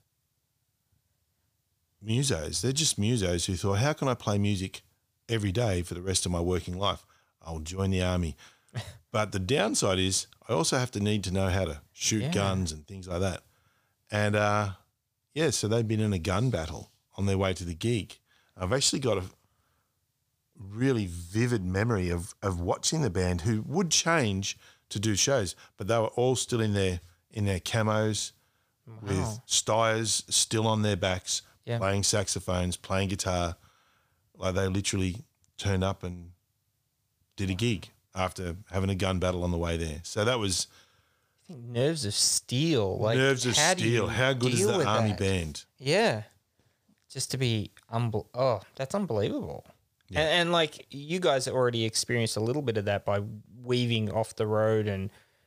musos. They're just musos who thought, "How can I play music every day for the rest of my working life? I'll join the army." but the downside is, I also have to need to know how to shoot yeah. guns and things like that. And uh, yeah, so they've been in a gun battle. On their way to the gig. I've actually got a really vivid memory of, of watching the band who would change to do shows, but they were all still in their in their camos wow. with Stiers still on their backs, yeah. playing saxophones, playing guitar. Like they literally turned up and did a wow. gig after having a gun battle on the way there. So that was I think nerves of steel. Nerves like, of how steel. Do you how good deal is the with army that? army band? Yeah. Just to be, unbel- oh, that's unbelievable, yeah. and, and like you guys already experienced a little bit of that by weaving off the road, and